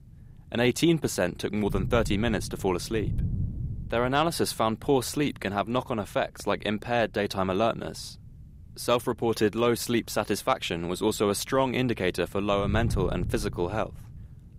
And 18% took more than 30 minutes to fall asleep. Their analysis found poor sleep can have knock on effects like impaired daytime alertness. Self reported low sleep satisfaction was also a strong indicator for lower mental and physical health.